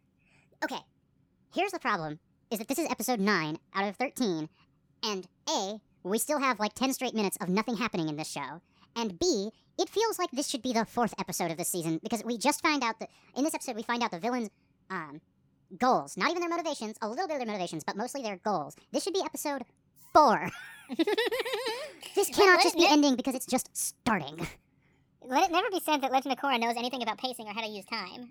Okay, here's the problem: is that this is episode nine out of thirteen, and a. We still have like 10 straight minutes of nothing happening in this show. And B, it feels like this should be the fourth episode of this season because we just find out that in this episode, we find out the villains' um, goals. Not even their motivations, a little bit of their motivations, but mostly their goals. This should be episode four. this cannot it just it be n- ending because it's just starting. Let it never be said that Legend of Korra knows anything about pacing or how to use time.